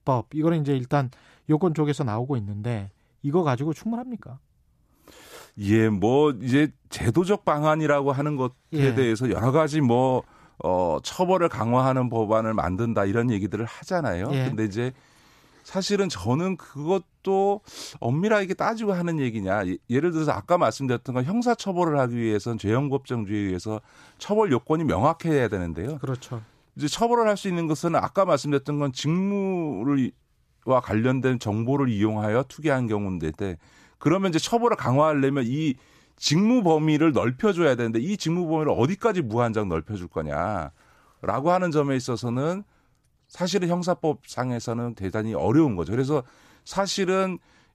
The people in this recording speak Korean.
이거는 이제 일단 여권 쪽에서 나오고 있는데 이거 가지고 충분합니까? 예. 뭐 이제 제도적 방안이라고 하는 것에 예. 대해서 여러 가지 뭐 어, 처벌을 강화하는 법안을 만든다 이런 얘기들을 하잖아요. 그런데 예. 이제 사실은 저는 그것 또 엄밀하게 따지고 하는 얘기냐. 예를 들어서 아까 말씀드렸던 건 형사처벌을 하기 위해서는 죄형 법정주의에 해서 처벌 요건이 명확해야 되는데요. 그렇죠. 이제 처벌을 할수 있는 것은 아까 말씀드렸던 건 직무와 관련된 정보를 이용하여 투기한 경우인데 그러면 이제 처벌을 강화하려면 이 직무 범위를 넓혀줘야 되는데 이 직무 범위를 어디까지 무한정 넓혀줄 거냐라고 하는 점에 있어서는 사실은 형사법상에서는 대단히 어려운 거죠. 그래서 사실은